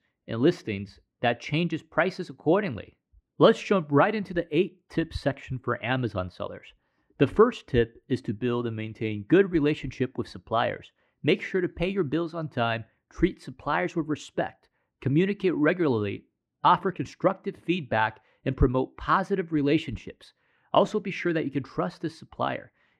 and listings that changes prices accordingly. Let's jump right into the 8 tips section for Amazon sellers. The first tip is to build and maintain good relationship with suppliers. Make sure to pay your bills on time, treat suppliers with respect, communicate regularly, offer constructive feedback and promote positive relationships. Also be sure that you can trust the supplier.